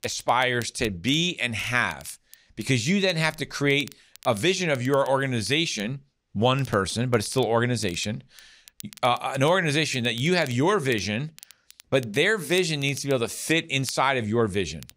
aspires to be and have. Because you then have to create a vision of your organization—one person, but it's still organization—an uh, organization that you have your vision, but their vision needs to be able to fit inside of your vision.